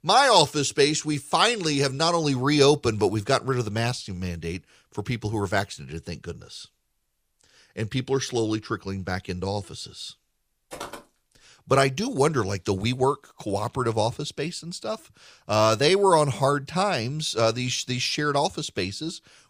My office space, we finally have not only reopened, but we've gotten rid of the masking mandate for people who are vaccinated. Thank goodness. And people are slowly trickling back into offices, but I do wonder, like the WeWork cooperative office space and stuff, uh, they were on hard times. Uh, these these shared office spaces